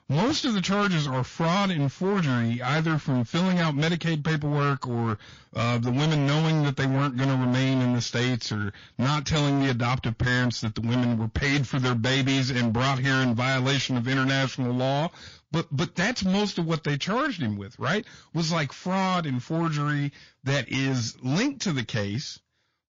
most of the charges are fraud and forgery, either from filling out Medicaid paperwork or uh, the women knowing that they weren't going to remain in the states or not telling the adoptive parents that the women were paid for their babies and brought here in violation of international law. But but that's most of what they charged him with, right? Was like fraud and forgery that is linked to the case.